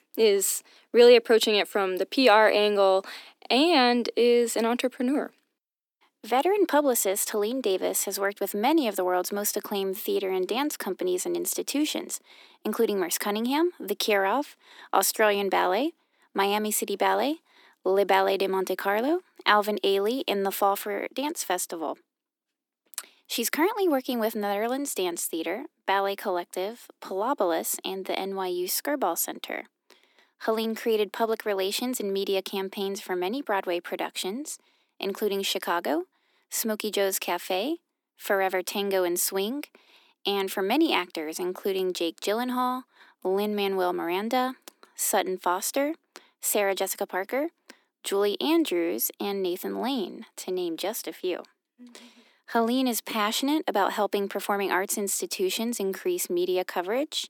is really approaching it from the PR angle and is an entrepreneur. Veteran publicist Helene Davis has worked with many of the world's most acclaimed theater and dance companies and institutions, including Merce Cunningham, The Kirov, Australian Ballet, Miami City Ballet, Le Ballet de Monte Carlo, Alvin Ailey, and the Fall for Dance Festival. She's currently working with Netherlands Dance Theater, Ballet Collective, Palabolas, and the NYU Skirball Center. Helene created public relations and media campaigns for many Broadway productions, including Chicago. Smokey Joe's Cafe, Forever Tango and Swing, and for many actors, including Jake Gyllenhaal, Lynn Manuel Miranda, Sutton Foster, Sarah Jessica Parker, Julie Andrews, and Nathan Lane, to name just a few. Mm -hmm. Helene is passionate about helping performing arts institutions increase media coverage,